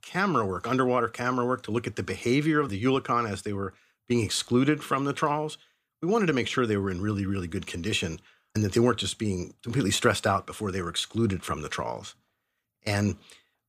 camera work, underwater camera work, to look at the behavior of the Ulicon as they were being excluded from the trawls. We wanted to make sure they were in really, really good condition and that they weren't just being completely stressed out before they were excluded from the trawls. And